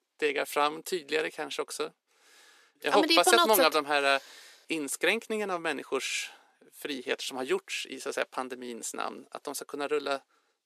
fram tydligare kanske också? Jag hoppas ja, det att många sätt... av de här inskränkningarna av människors friheter som har gjorts i så att säga, pandemins namn, att de ska kunna rulla